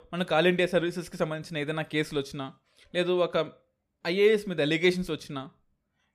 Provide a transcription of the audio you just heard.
మనకు all India సర్వీసెస్కి సంబంధించిన ఏదైనా కేసులు వచ్చినా లేదా ఒక ఐఏఎస్ మీద ఎలిగేషన్స్ వచ్చిన